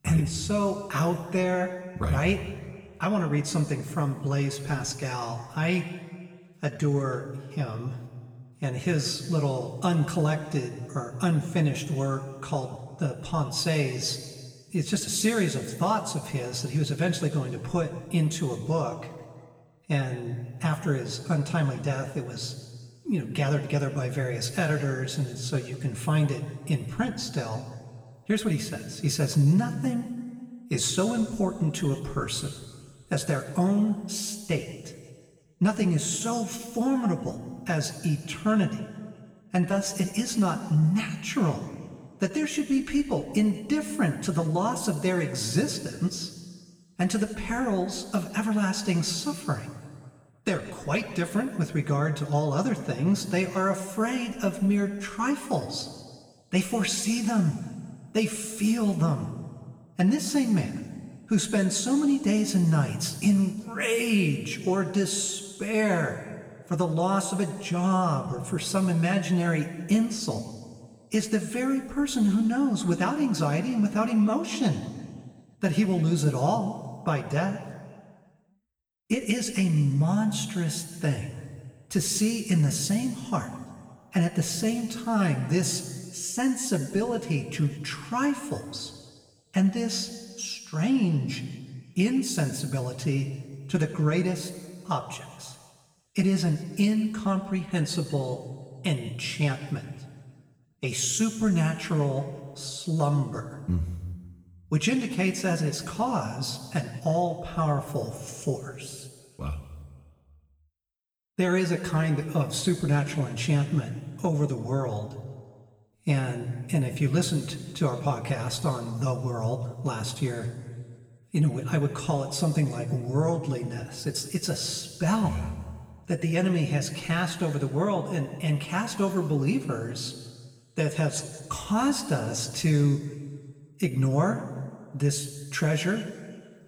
and right. so out there. Right. right. I want to read something from Blaise Pascal. I adore him and his little uncollected or unfinished work called The Pensees. It's just a series of thoughts of his that he was eventually going to put into a book. And after his untimely death it was you know gathered together by various editors and so you can find it in print still here's what he says he says nothing is so important to a person as their own state nothing is so formidable as eternity and thus it is not natural that there should be people indifferent to the loss of their existence and to the perils of everlasting suffering they're quite different with regard to all other things. They are afraid of mere trifles. They foresee them. They feel them. And this same man who spends so many days and nights in rage or despair for the loss of a job or for some imaginary insult is the very person who knows without anxiety and without emotion that he will lose it all by death. It is a monstrous thing to see in the same heart and at the same time this sensibility to trifles and this strange insensibility to the greatest objects. It is an incomprehensible enchantment, a supernatural slumber. Mm. Which indicates as its cause, an all-powerful force. Wow There is a kind of supernatural enchantment over the world. And, and if you listened to our podcast on the World last year, you know, I would call it something like worldliness. It's, it's a spell yeah. that the enemy has cast over the world and, and cast over believers that has caused us to ignore this treasure